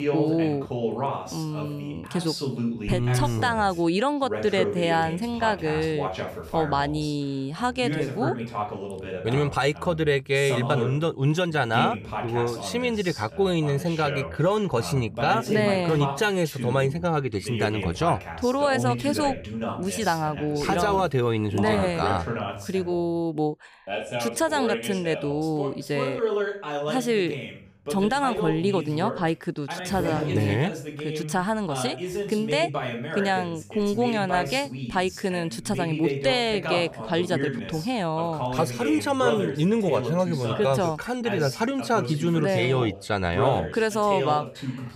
음, 계속 배척당하고 음. 이런 것들에 대한 생각을 더 많이 하게 되고 왜냐면 바이커들에게 일반 운전자나 그리고 시민들이 갖고 있는 생각이 그런 것이니까 네. 그런 입장에서 더 많이 생각하게 되신다는 거죠 도로에서 계속 무시당하고 타자화 이런... 되어 있는 존재니까 네. 그리고 뭐 주차장 같은 데도 이제 사실 정당한 권리거든요 바이크도 주차장에 네. 그 주차하는 것이 근데 그냥 공공연하게 바이크는 주차장이 못되게 그 관리자들이 보통 해요. 다 사륜차만 있는 것같아 생각해 보니까 그렇죠. 그 칸들이 다 사륜차 기준으로 네. 되어 있잖아요. 그래서 막